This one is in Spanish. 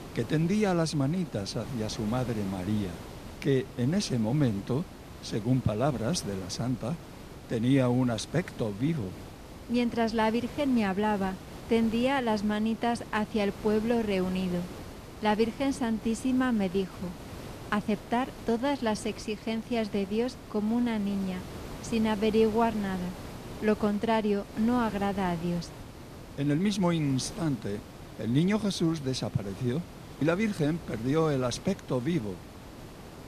que tendía las manitas hacia su madre María, que en ese momento, según palabras de la santa, tenía un aspecto vivo. Mientras la Virgen me hablaba, tendía las manitas hacia el pueblo reunido. La Virgen Santísima me dijo aceptar todas las exigencias de Dios como una niña, sin averiguar nada. Lo contrario no agrada a Dios. En el mismo instante, el Niño Jesús desapareció y la Virgen perdió el aspecto vivo